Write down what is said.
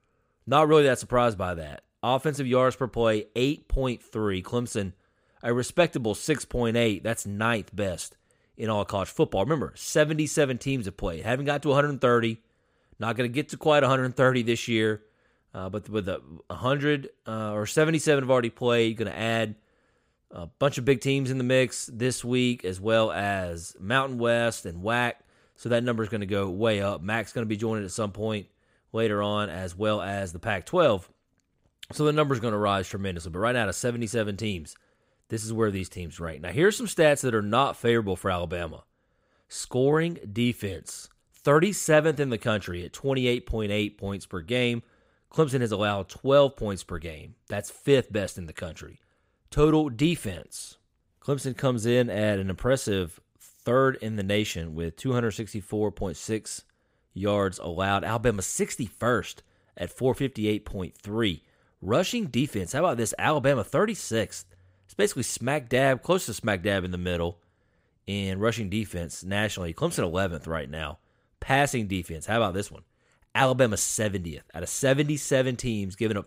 Not really that surprised by that. Offensive yards per play, eight point three. Clemson, a respectable six point eight. That's ninth best in all college football. Remember, seventy-seven teams have played. Haven't got to one hundred and thirty. Not going to get to quite one hundred and thirty this year. Uh, but with a, a hundred uh, or seventy-seven have already played, going to add a bunch of big teams in the mix this week, as well as Mountain West and WAC. So that number is going to go way up. Mac's going to be joining at some point later on, as well as the Pac 12. So the number is going to rise tremendously. But right now, out of 77 teams, this is where these teams rank. Now, here's some stats that are not favorable for Alabama scoring defense, 37th in the country at 28.8 points per game. Clemson has allowed 12 points per game, that's fifth best in the country. Total defense, Clemson comes in at an impressive. Third in the nation with 264.6 yards allowed. Alabama 61st at 458.3. Rushing defense. How about this? Alabama 36th. It's basically smack dab, close to smack dab in the middle in rushing defense nationally. Clemson 11th right now. Passing defense. How about this one? Alabama 70th out of 77 teams, giving